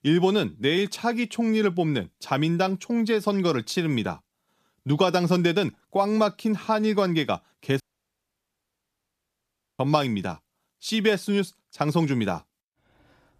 일본은 내일 차기 총리를 뽑는 자민당 총재 선거를 치릅니다. 누가 당선되든 꽉 막힌 한일 관계가 개선될 전망입니다. CBS 뉴스 장성주입니다.